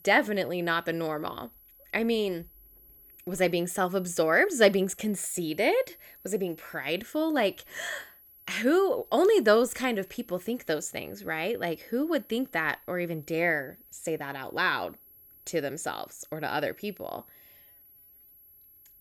definitely not the normal. I mean, was I being self absorbed? Was I being conceited? Was I being prideful? Like, who only those kind of people think those things, right? Like, who would think that or even dare say that out loud to themselves or to other people?